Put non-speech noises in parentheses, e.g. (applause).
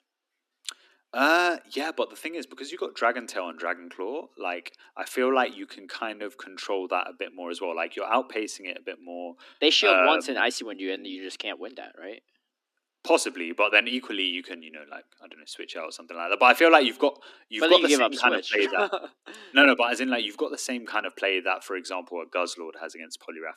uh yeah but the thing is because you've got dragon tail and dragon claw like i feel like you can kind of control that a bit more as well like you're outpacing it a bit more they shield um, once in i see when you and you just can't win that right possibly but then equally you can you know like i don't know switch out or something like that but i feel like you've got you've but got the you same kind switch. of play that, (laughs) no no but as in like you've got the same kind of play that for example a guzzlord has against